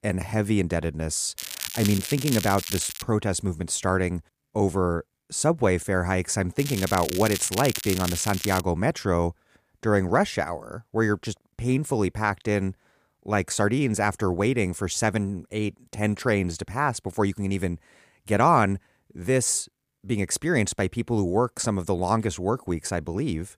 and heavy indebtedness—I mean, thinking about this protest movement starting over subway fare hikes—I'm thinking about what it's like being on the Santiago Metro during rush hour, where you're just painfully packed in like sardines after waiting for seven, eight, ten trains to pass before you can even get on, this being experienced by people who work some of the longest work weeks, i believe,